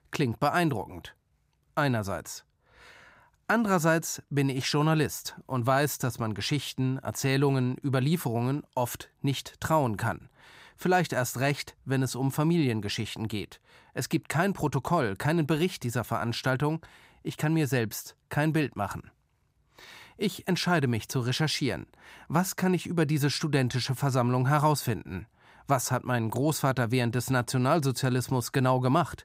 klingt beeindruckend. Einerseits. Andererseits bin ich Journalist und weiß, dass man Geschichten, Erzählungen, Überlieferungen oft nicht trauen kann. Vielleicht erst recht, wenn es um Familiengeschichten geht. Es gibt kein Protokoll, keinen Bericht dieser Veranstaltung, ich kann mir selbst kein Bild machen. Ich entscheide mich zu recherchieren. Was kann ich über diese studentische Versammlung herausfinden? Was hat mein Großvater während des Nationalsozialismus genau gemacht?